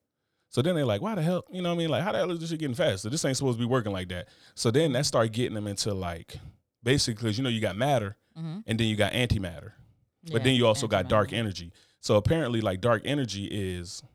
so then they're like why the hell you know what i mean like how the hell is this getting faster so this ain't supposed to be working like that so then that started getting them into like basically because you know you got matter mm-hmm. and then you got antimatter yeah, but then you also anti-matter. got dark yeah. energy so apparently like dark energy is